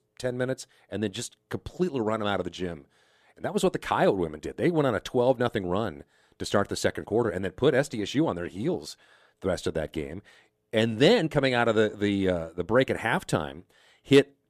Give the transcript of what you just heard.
10 minutes and then just completely run them out of the gym and that was what the kyle women did they went on a 12 nothing run to start the second quarter and then put sdsu on their heels the rest of that game and then coming out of the, the, uh, the break at halftime hit